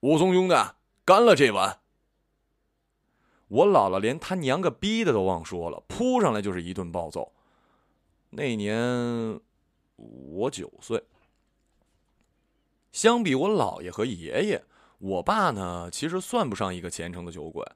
武松兄弟，干了这碗！”我姥姥连他娘个逼的都忘说了，扑上来就是一顿暴揍。那年我九岁。相比我姥爷和爷爷，我爸呢，其实算不上一个虔诚的酒鬼